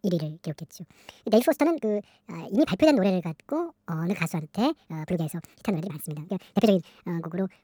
1위를 기록했죠 데이브 포스터는 그, 이미 발표된 노래를 갖고 어느 가수한테 블르게 해서 히트한 노래들이 많습니다 대표적인 곡으로